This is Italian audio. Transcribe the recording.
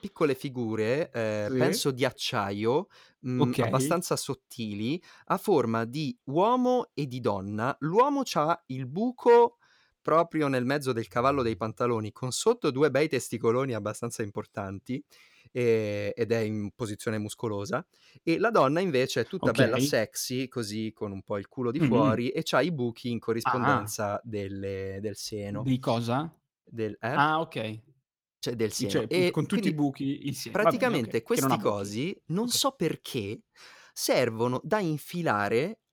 piccole figure, eh, sì. penso di acciaio, okay. mh, abbastanza sottili, a forma di uomo e di donna. L'uomo ha il buco proprio nel mezzo del cavallo dei pantaloni, con sotto due bei testicoloni abbastanza importanti eh, ed è in posizione muscolosa, e la donna invece è tutta okay. bella sexy, così con un po' il culo di fuori mm-hmm. e c'ha i buchi in corrispondenza del, del seno. Di cosa? Del, eh? Ah ok. Cioè del seno. Cioè, con e con tutti i buchi, insieme. Praticamente okay. questi cosi, non, cose, non okay. so perché, servono da infilare.